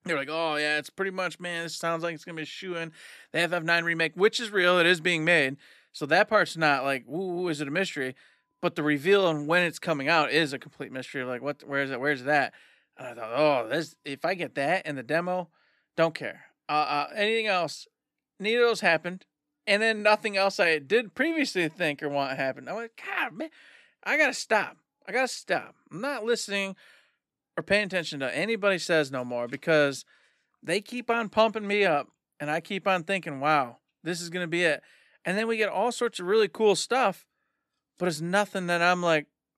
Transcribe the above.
they're like oh yeah it's pretty much man This sounds like it's going to be showing the ff9 remake which is real it is being made so that part's not like ooh is it a mystery but the reveal and when it's coming out is a complete mystery like what? where's where that? where's that i thought oh this if i get that in the demo don't care uh uh anything else neither of those happened and then nothing else i did previously think or want happened i'm like god man i gotta stop I got to stop. I'm not listening or paying attention to anybody says no more because they keep on pumping me up and I keep on thinking, wow, this is going to be it. And then we get all sorts of really cool stuff, but it's nothing that I'm like,